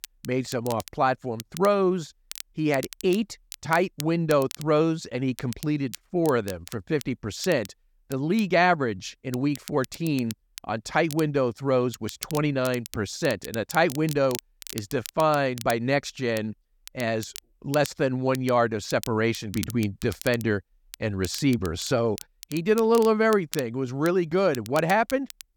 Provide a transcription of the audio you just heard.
made some off platform throws. He had eight tight window throws and he completed four of them for 50%. The league average in week 14 on tight window throws was 29%. And a tight window is defined by NextGen as less than one yard of separation between defender and receiver. So he did a little of everything, it was really good. What happened?